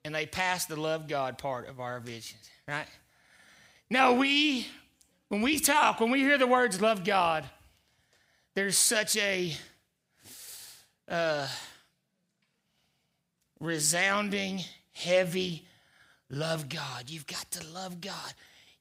and they pass the love god part of our vision right now we when we talk when we hear the words love god there's such a uh Resounding, heavy love God. You've got to love God.